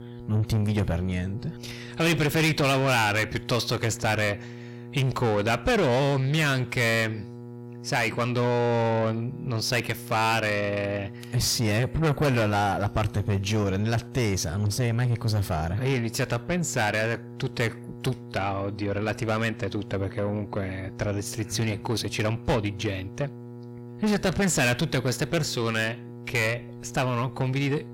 Non ti invidio per niente. Avrei preferito lavorare piuttosto che stare in coda. Però neanche... Sai, quando non sai che fare... Eh sì, è proprio quella la, la parte peggiore. Nell'attesa non sai mai che cosa fare. E io ho iniziato a pensare a tutte, tutta, oddio, relativamente tutta, perché comunque tra restrizioni e cose c'era un po' di gente. Ho iniziato a pensare a tutte queste persone che... Stavano convide-